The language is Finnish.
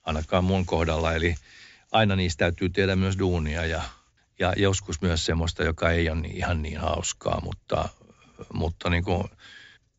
ainakaan mun kohdalla. Eli aina niistä täytyy tehdä myös duunia ja, ja joskus myös semmoista, joka ei ole ihan niin hauskaa, mutta, mutta niin